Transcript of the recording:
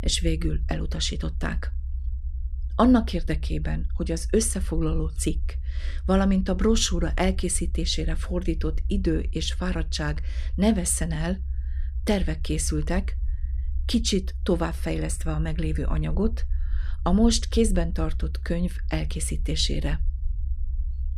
és végül elutasították annak érdekében, hogy az összefoglaló cikk, valamint a brosúra elkészítésére fordított idő és fáradtság ne vesszen el, tervek készültek, kicsit továbbfejlesztve a meglévő anyagot, a most kézben tartott könyv elkészítésére.